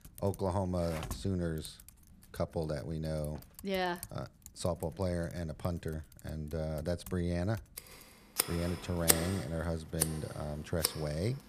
Oklahoma Sooners couple that we know. Yeah, uh, softball player and a punter, and uh, that's Brianna, Brianna Terang, and her husband um, Tress Way.